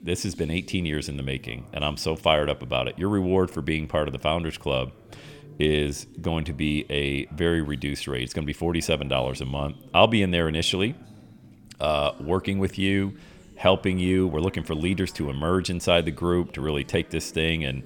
this has been 18 years in the making and i'm so fired up about it your reward for being part of the founders club is going to be a very reduced rate it's going to be $47 a month i'll be in there initially uh, working with you helping you we're looking for leaders to emerge inside the group to really take this thing and